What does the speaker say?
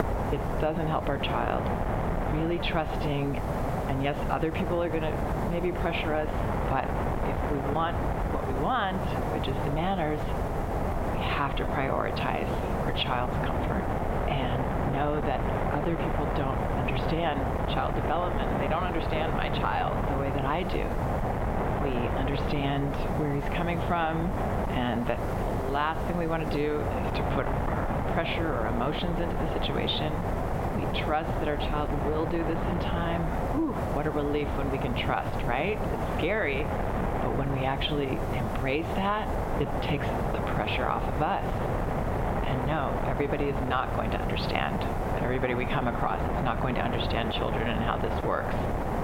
It doesn't help our child. Really trusting. And yes, other people are going to maybe pressure us. But if we want what we want, which is the manners, we have to prioritize our child's comfort and know that other people don't understand child development and they don't understand my child the way that i do we understand where he's coming from and that the last thing we want to do is to put our own pressure or emotions into the situation we trust that our child will do this in time whew what a relief when we can trust right it's scary but when we actually embrace that it takes the pressure off of us and no, everybody is not going to understand. Everybody we come across is not going to understand children and how this works.